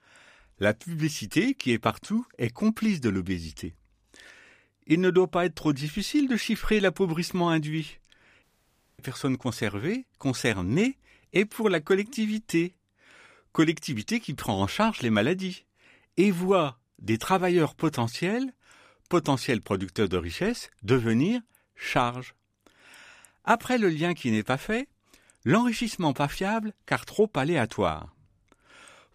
La publicité, qui est partout, est complice de l'obésité. Il ne doit pas être trop difficile de chiffrer l'appauvrissement induit. les personnes conservées, concernées, et pour la collectivité, collectivité qui prend en charge les maladies et voit des travailleurs potentiels. Potentiel producteur de richesse devenir charge. Après le lien qui n'est pas fait, l'enrichissement pas fiable car trop aléatoire.